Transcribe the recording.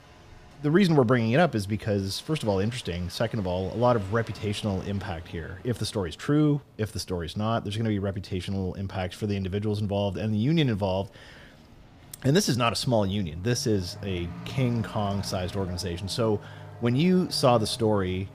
the reason we're bringing it up is because, first of all, interesting. Second of all, a lot of reputational impact here. If the story is true, if the story's not, there's going to be reputational impacts for the individuals involved and the union involved. And this is not a small union. This is a King Kong sized organization. So when you saw the story